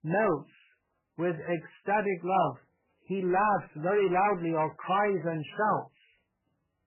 melts with ecstatic love, he laughs very loudly or cries and shouts